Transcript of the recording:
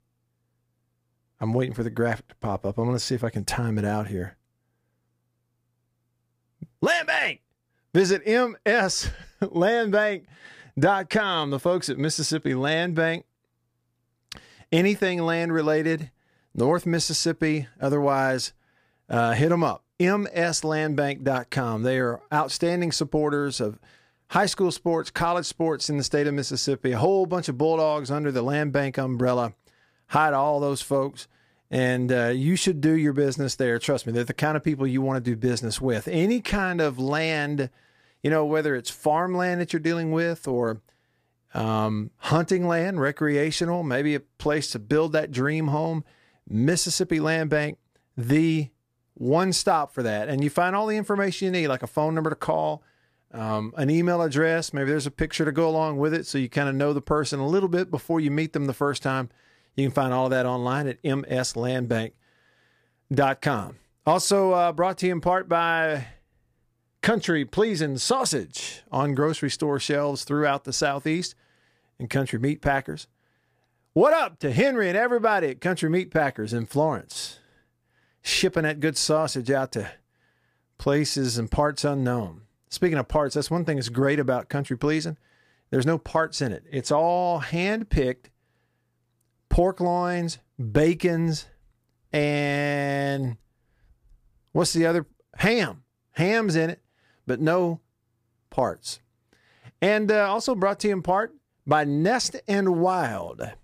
i'm waiting for the graphic to pop up i'm going to see if i can time it out here landbank visit ms landbank dot com the folks at Mississippi Land Bank anything land related North Mississippi otherwise uh, hit them up MSLandBank.com. they are outstanding supporters of high school sports college sports in the state of Mississippi a whole bunch of Bulldogs under the Land Bank umbrella hi to all those folks and uh, you should do your business there trust me they're the kind of people you want to do business with any kind of land you know whether it's farmland that you're dealing with or um, hunting land recreational maybe a place to build that dream home mississippi land bank the one stop for that and you find all the information you need like a phone number to call um, an email address maybe there's a picture to go along with it so you kind of know the person a little bit before you meet them the first time you can find all of that online at mslandbank.com also uh, brought to you in part by Country Pleasing Sausage on grocery store shelves throughout the Southeast and Country Meat Packers. What up to Henry and everybody at Country Meat Packers in Florence? Shipping that good sausage out to places and parts unknown. Speaking of parts, that's one thing that's great about Country Pleasing. There's no parts in it, it's all hand picked pork loins, bacons, and what's the other? Ham. Ham's in it. But no parts. And uh, also brought to you in part by Nest and Wild.